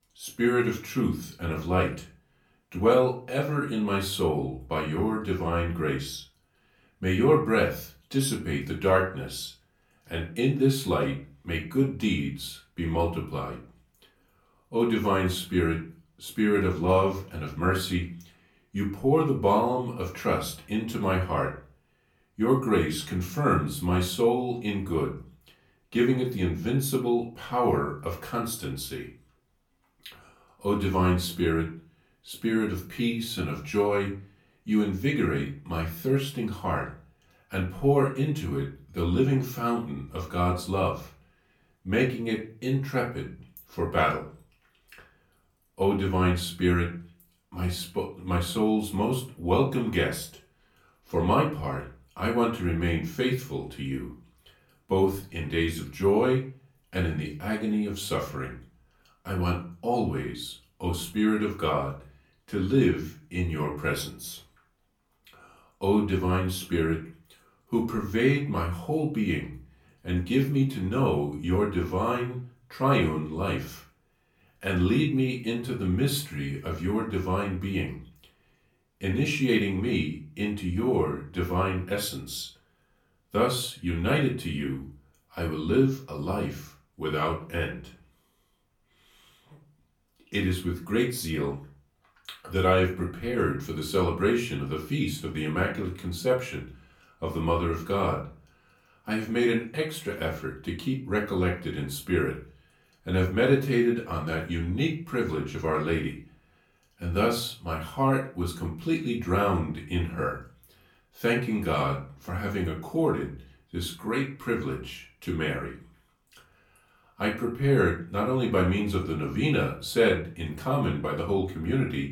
Spirit of truth and of light, dwell ever in my soul by your divine grace. May your breath dissipate the darkness, and in this light may good deeds be multiplied. O divine spirit, spirit of love and of mercy, you pour the balm of trust into my heart. Your grace confirms my soul in good, giving it the invincible power of constancy. O divine spirit spirit of peace and of joy you invigorate my thirsting heart and pour into it the living fountain of god's love making it intrepid for battle o divine spirit my sp- my soul's most welcome guest for my part i want to remain faithful to you both in days of joy and in the agony of suffering i want Always, O Spirit of God, to live in your presence. O Divine Spirit, who pervade my whole being and give me to know your divine triune life, and lead me into the mystery of your divine being, initiating me into your divine essence, thus united to you, I will live a life without end. It is with great zeal that I have prepared for the celebration of the Feast of the Immaculate Conception of the Mother of God. I have made an extra effort to keep recollected in spirit, and have meditated on that unique privilege of Our Lady, and thus my heart was completely drowned in her, thanking God for having accorded this great privilege to Mary. I prepared not only by means of the novena said in common by the whole community,